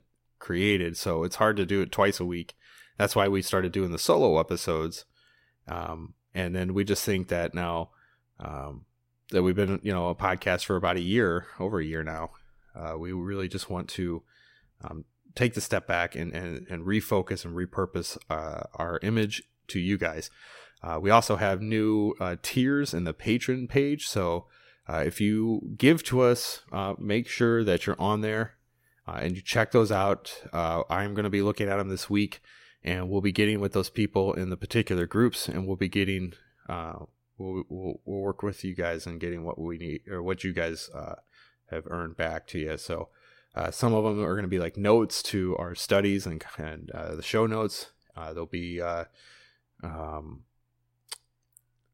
created so it's hard to do it twice a week that's why we started doing the solo episodes um, and then we just think that now um, that we've been you know a podcast for about a year over a year now uh, we really just want to um, take the step back and and, and refocus and repurpose uh, our image to you guys. Uh, we also have new uh, tiers in the patron page. So uh, if you give to us, uh, make sure that you're on there uh, and you check those out. Uh, I'm going to be looking at them this week and we'll be getting with those people in the particular groups and we'll be getting, uh, we'll, we'll, we'll work with you guys and getting what we need or what you guys uh, have earned back to you. So uh, some of them are going to be like notes to our studies and, and uh, the show notes. Uh, They'll be, uh, um,